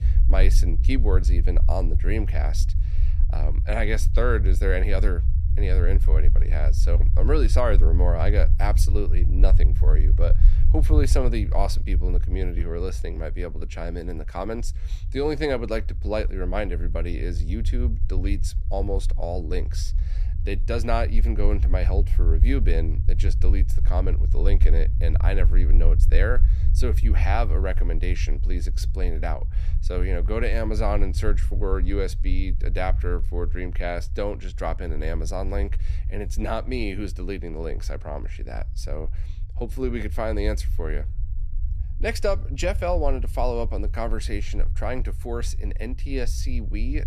mice and keyboards even on the dreamcast um, and i guess third is there any other any other info anybody has so i'm really sorry the remora i got absolutely nothing for you but hopefully some of the awesome people in the community who are listening might be able to chime in in the comments the only thing i would like to politely remind everybody is youtube deletes almost all links it does not even go into my held for review bin it just deletes the comment with the link in it and i never even know it's there so if you have a recommendation please explain it out so you know go to amazon and search for usb adapter for dreamcast don't just drop in an amazon link and it's not me who's deleting the links i promise you that so hopefully we could find the answer for you Next up, Jeff L. wanted to follow up on the conversation of trying to force an NTSC Wii